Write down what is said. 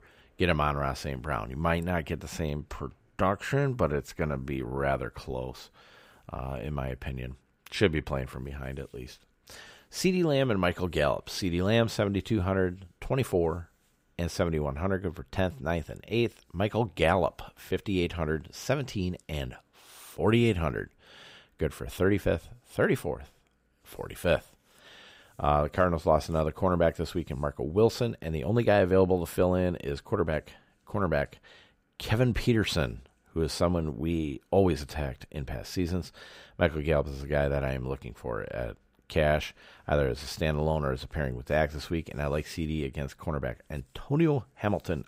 get him on Ross St Brown you might not get the same production but it's going to be rather close uh, in my opinion should be playing from behind at least cd lamb and michael Gallup. cd lamb 7224 and 7100 good for 10th 9th and 8th michael Gallup 5817 and 4800 good for 35th 34th 45th uh, the Cardinals lost another cornerback this week in Marco Wilson, and the only guy available to fill in is quarterback, quarterback Kevin Peterson, who is someone we always attacked in past seasons. Michael Gallup is the guy that I am looking for at cash, either as a standalone or as a pairing with Dax this week, and I like CD against cornerback Antonio Hamilton